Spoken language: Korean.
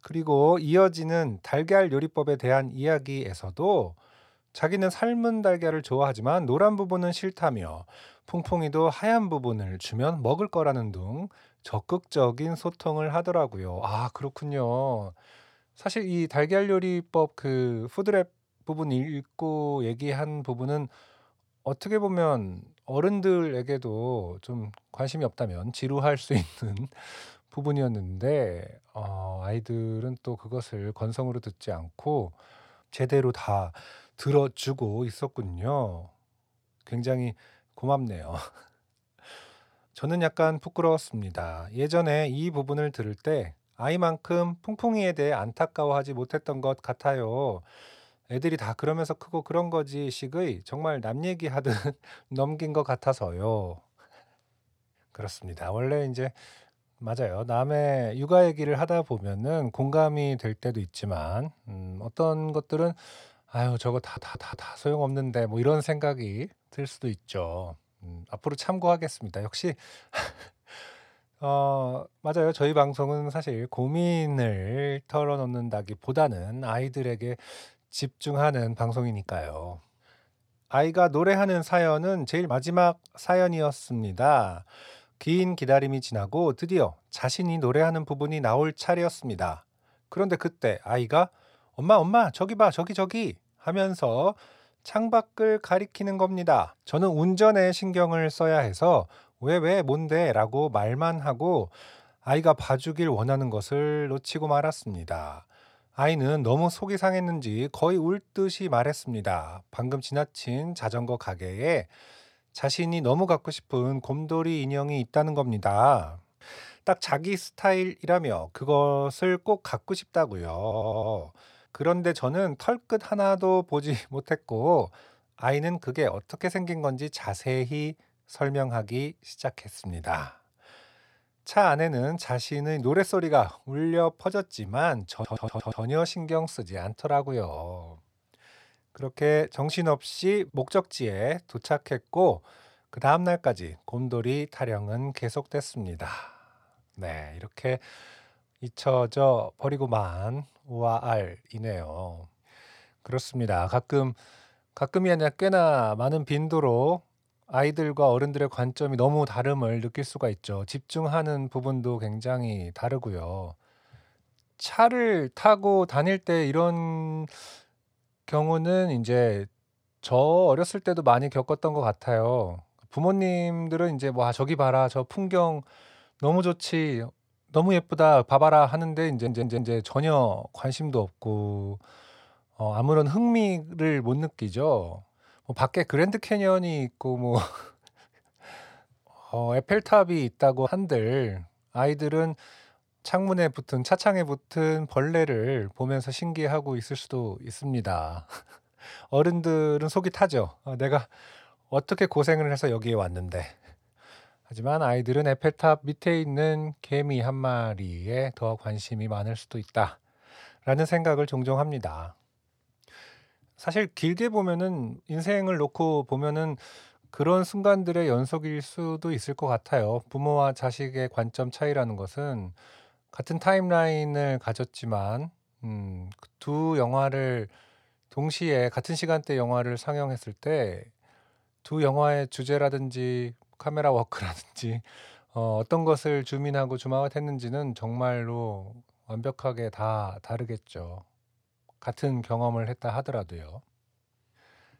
그리고 이어지는 달걀 요리법에 대한 이야기에서도 자기는 삶은 달걀을 좋아하지만 노란 부분은 싫다며 퐁퐁이도 하얀 부분을 주면 먹을 거라는 등 적극적인 소통을 하더라고요. 아 그렇군요. 사실 이 달걀 요리법 그 푸드랩 부분 읽고 얘기한 부분은 어떻게 보면 어른들에게도 좀 관심이 없다면 지루할 수 있는 부분이었는데 어, 아이들은 또 그것을 건성으로 듣지 않고 제대로 다 들어주고 있었군요. 굉장히 고맙네요. 저는 약간 부끄러웠습니다. 예전에 이 부분을 들을 때 아이만큼 풍풍이에 대해 안타까워하지 못했던 것 같아요. 애들이 다 그러면서 크고 그런 거지 식의 정말 남 얘기하듯 넘긴 것 같아서요. 그렇습니다. 원래 이제. 맞아요. 남의 육아 얘기를 하다 보면은 공감이 될 때도 있지만, 음 어떤 것들은, 아유, 저거 다 소용없는데, 뭐 이런 생각이 들 수도 있죠. 음 앞으로 참고하겠습니다. 역시, 어, 맞아요. 저희 방송은 사실 고민을 털어놓는다기 보다는 아이들에게 집중하는 방송이니까요. 아이가 노래하는 사연은 제일 마지막 사연이었습니다. 긴 기다림이 지나고 드디어 자신이 노래하는 부분이 나올 차례였습니다. 그런데 그때 아이가 엄마, 엄마, 저기 봐, 저기, 저기 하면서 창밖을 가리키는 겁니다. 저는 운전에 신경을 써야 해서 왜, 왜, 뭔데 라고 말만 하고 아이가 봐주길 원하는 것을 놓치고 말았습니다. 아이는 너무 속이 상했는지 거의 울 듯이 말했습니다. 방금 지나친 자전거 가게에 자신이 너무 갖고 싶은 곰돌이 인형이 있다는 겁니다. 딱 자기 스타일이라며 그것을 꼭 갖고 싶다고요. 그런데 저는 털끝 하나도 보지 못했고 아이는 그게 어떻게 생긴 건지 자세히 설명하기 시작했습니다. 차 안에는 자신의 노래 소리가 울려 퍼졌지만 전혀 신경 쓰지 않더라고요. 그렇게 정신없이 목적지에 도착했고 그 다음 날까지 곰돌이 타령은 계속됐습니다. 네. 이렇게 잊혀져 버리고만, 우아알이네요. 그렇습니다. 가끔, 가끔이 아니라 꽤나 많은 빈도로 아이들과 어른들의 관점이 너무 다름을 느낄 수가 있죠. 집중하는 부분도 굉장히 다르고요. 차를 타고 다닐 때 이런 경우는 이제 저 어렸을 때도 많이 겪었던 것 같아요. 부모님들은 이제 뭐 저기 봐라 저 풍경 너무 좋지 너무 예쁘다 봐봐라 하는데 이제 전혀 관심도 없고 어, 아무런 흥미를 못 느끼죠. 뭐, 밖에 그랜드 캐년이 있고 뭐 어, 에펠탑이 있다고 한들 아이들은 창문에 붙은 차창에 붙은 벌레를 보면서 신기해하고 있을 수도 있습니다. 어른들은 속이 타죠. 어, 내가 어떻게 고생을 해서 여기에 왔는데 하지만 아이들은 에펠탑 밑에 있는 개미 한 마리에 더 관심이 많을 수도 있다라는 생각을 종종 합니다 사실 길게 보면은 인생을 놓고 보면은 그런 순간들의 연속일 수도 있을 것 같아요 부모와 자식의 관점 차이라는 것은 같은 타임라인을 가졌지만 음, 두 영화를 동시에 같은 시간대 영화를 상영했을 때두 영화의 주제라든지 카메라 워크라든지 어, 어떤 것을 주민하고 주마거 했는지는 정말로 완벽하게 다 다르겠죠. 같은 경험을 했다 하더라도요.